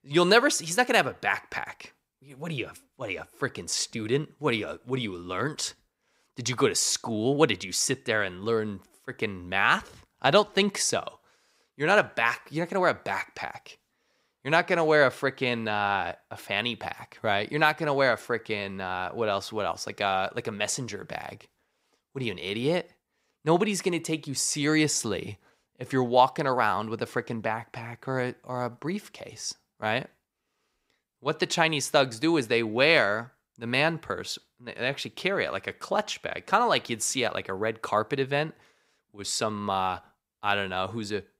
you'll never see, he's not gonna have a backpack. What are you, what are you, a freaking student? What are you, what do you learned? Did you go to school? What did you sit there and learn freaking math? I don't think so. You're not a back, you're not gonna wear a backpack. You're not gonna wear a freaking, uh, a fanny pack, right? You're not gonna wear a freaking, uh, what else, what else? Like a, like a messenger bag. What are you, an idiot? Nobody's gonna take you seriously if you're walking around with a freaking backpack or a, or a briefcase, right? What the chinese thugs do is they wear the man purse, they actually carry it like a clutch bag, kind of like you'd see at like a red carpet event with some uh, i don't know, who's a